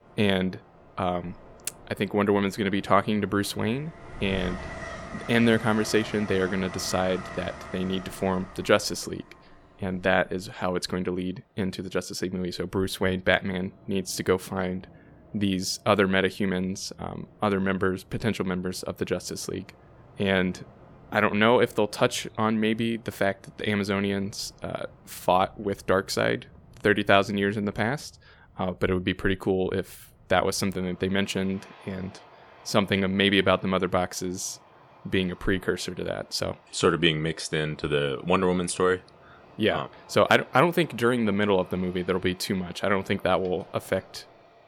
And um, I think Wonder Woman's going to be talking to Bruce Wayne, and in their conversation, they are going to decide that they need to form the Justice League, and that is how it's going to lead into the Justice League movie. So Bruce Wayne, Batman, needs to go find these other metahumans, um, other members, potential members of the Justice League, and I don't know if they'll touch on maybe the fact that the Amazonians uh, fought with Darkseid thirty thousand years in the past, uh, but it would be pretty cool if that was something that they mentioned and something that maybe about the mother boxes being a precursor to that so sort of being mixed into the wonder woman story yeah um, so I, I don't think during the middle of the movie there'll be too much i don't think that will affect